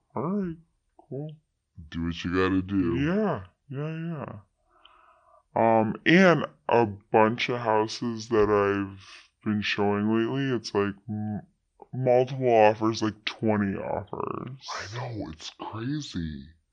all right cool do what you got to do yeah yeah yeah um, and a bunch of houses that i've been showing lately it's like m- multiple offers like 20 offers i know it's crazy